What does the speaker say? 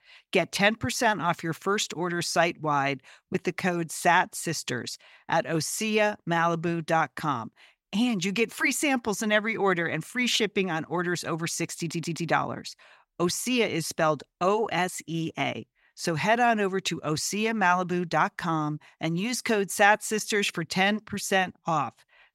Get 10% off your first order site-wide with the code Sisters at OSEAMalibu.com. And you get free samples in every order and free shipping on orders over $60. OSEA is spelled O S E A. So head on over to OSEAMalibu.com and use code SATSISTERS for 10% off.